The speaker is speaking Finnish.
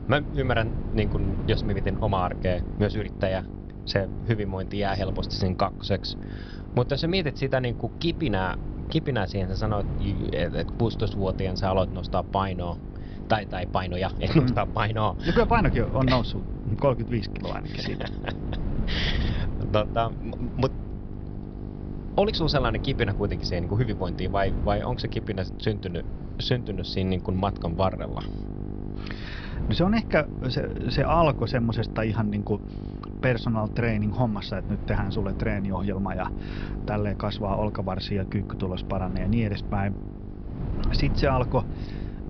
Mä ymmärrän, niin kuin, jos mietitin oma arkea, myös yrittäjä, se hyvinvointi jää helposti sen kakkoseksi. Mutta jos sä mietit sitä niin kuin kipinää, kipinää siihen, sä sanoit, että 16-vuotiaan sä aloit nostaa painoa, tai, tai painoja, et mm. nostaa painoa. No kyllä painokin on noussut 35 kiloa ainakin siitä. Toata, mut, oliko sulla sellainen kipinä kuitenkin siihen niin hyvinvointiin vai, vai, onko se kipinä syntynyt, syntynyt siinä niin kuin matkan varrella? No se on ehkä, se, se alkoi semmoisesta ihan niinku personal training hommassa, että nyt tehdään sulle treeniohjelma ja tälleen kasvaa olkavarsia ja kyykkytulos paranee ja niin edespäin. Sitten se alkoi